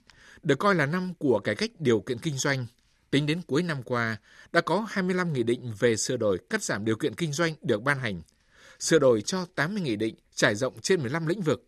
được coi là năm của cải cách điều kiện kinh doanh. Tính đến cuối năm qua, đã có 25 nghị định về sửa đổi cắt giảm điều kiện kinh doanh được ban hành, sửa đổi cho 80 nghị định trải rộng trên 15 lĩnh vực